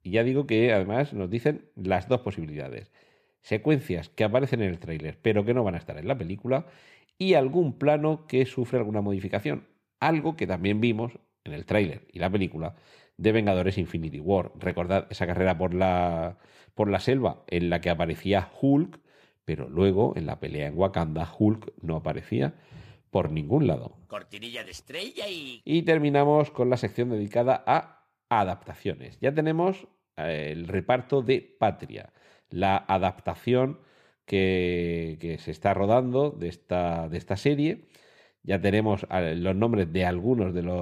Y ya digo que además nos dicen las dos posibilidades: secuencias que aparecen en el tráiler, pero que no van a estar en la película, y algún plano que sufre alguna modificación. Algo que también vimos. En el tráiler y la película de Vengadores Infinity War. Recordad esa carrera por la. por la selva. En la que aparecía Hulk. Pero luego, en la pelea en Wakanda, Hulk no aparecía. por ningún lado. Cortinilla de estrella y. Y terminamos con la sección dedicada a adaptaciones. Ya tenemos el reparto de Patria. La adaptación. que que se está rodando. de de esta serie. Ya tenemos los nombres de algunos de